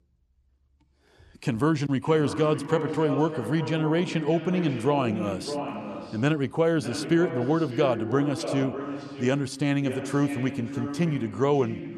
Conversion requires God's preparatory work of regeneration opening and drawing us. And then it requires the Spirit and the Word of God to bring us to the understanding of the truth, and we can continue to grow and